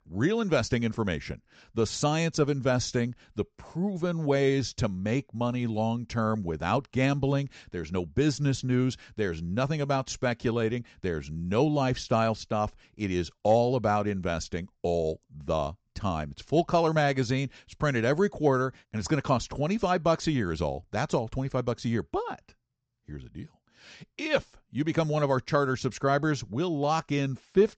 real investing information, the science of investing, the proven ways to make money long term without gambling. There's no business news, there's nothing about speculating, there's no lifestyle stuff. It is all about investing all the time it's a full color magazine it's printed every quarter and it's going to cost 25 bucks a year is all that's all 25 bucks a year but here's a deal if you become one of our charter subscribers we'll lock in